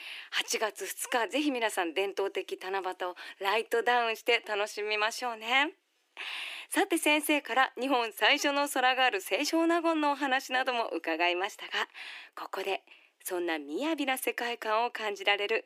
。8月2日、ぜひ皆さん伝統的七夕をライトダウンして楽しみましょうね。さて先生から日本最初の空がある清少納言のお話なども伺いましたが、ここでそんなみやびな世界観を感じられる